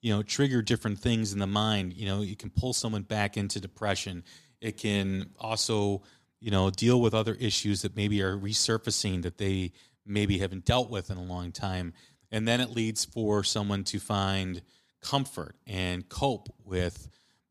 you know trigger different things in the mind you know you can pull someone back into depression it can also you know, deal with other issues that maybe are resurfacing that they maybe haven't dealt with in a long time, and then it leads for someone to find comfort and cope with,